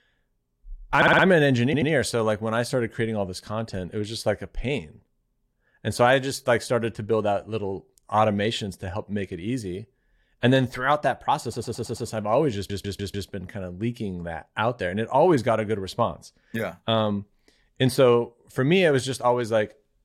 I'm an engineer so like when I started creating all this content it was just like a pain. And so I just like started to build out little automations to help make it easy. And then throughout that process I've always just been kind of leaking that out there and it always got a good response. Yeah. Um and so for me it was just always like